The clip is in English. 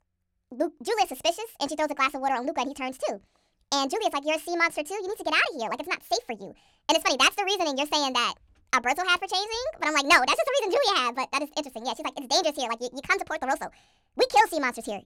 Julia's suspicious, and she throws a glass of water on Luca and he turns too. And Julia's like, You're a sea monster too. You need to get out of here. Like it's not safe for you. And it's funny, that's the reasoning you're saying that Alberto had for changing, but I'm like, no, that's just the reason Julia had. But that is interesting. Yeah, she's like, it's dangerous here. Like you you come to Puerto Rosso. We kill sea monsters here.